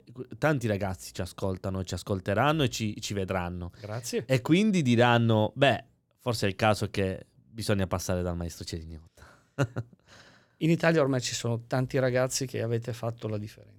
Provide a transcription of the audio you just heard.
tanti ragazzi ci ascoltano, ci ascolteranno e ci, ci vedranno. Grazie. E quindi diranno, beh, forse è il caso che bisogna passare dal maestro Ceriniotta. In Italia ormai ci sono tanti ragazzi che avete fatto la